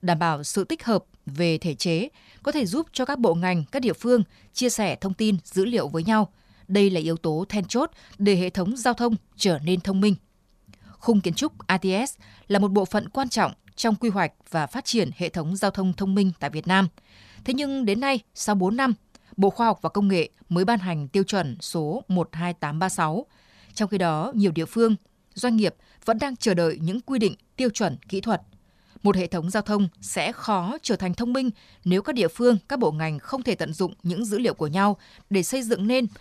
đảm bảo sự tích hợp về thể chế, có thể giúp cho các bộ ngành, các địa phương chia sẻ thông tin, dữ liệu với nhau. Đây là yếu tố then chốt để hệ thống giao thông trở nên thông minh. Khung kiến trúc ATS là một bộ phận quan trọng trong quy hoạch và phát triển hệ thống giao thông thông minh tại Việt Nam. Thế nhưng đến nay, sau 4 năm Bộ Khoa học và Công nghệ mới ban hành tiêu chuẩn số 12836. Trong khi đó, nhiều địa phương, doanh nghiệp vẫn đang chờ đợi những quy định, tiêu chuẩn kỹ thuật. Một hệ thống giao thông sẽ khó trở thành thông minh nếu các địa phương, các bộ ngành không thể tận dụng những dữ liệu của nhau để xây dựng nên